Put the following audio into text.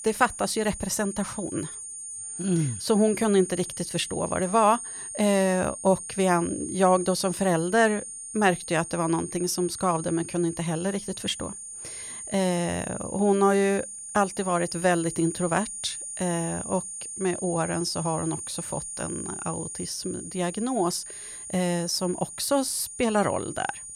det fattas ju representation. Mm. Så hon kunde inte riktigt förstå vad det var. Eh, och en, jag då som förälder märkte ju att det var någonting som skavde men kunde inte heller riktigt förstå. Eh, hon har ju alltid varit väldigt introvert eh, och med åren så har hon också fått en autismdiagnos eh, som också spelar roll där. Eh,